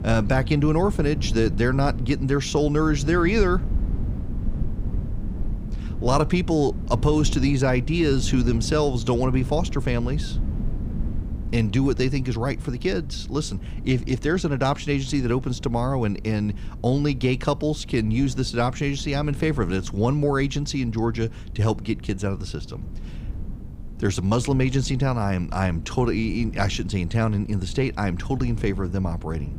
uh, back into an orphanage that they're not getting their soul nourished there either. A lot of people opposed to these ideas who themselves don't want to be foster families. And do what they think is right for the kids. Listen, if, if there's an adoption agency that opens tomorrow and, and only gay couples can use this adoption agency, I'm in favor of it. It's one more agency in Georgia to help get kids out of the system. There's a Muslim agency in town. I am, I am totally, I shouldn't say in town, in, in the state. I am totally in favor of them operating.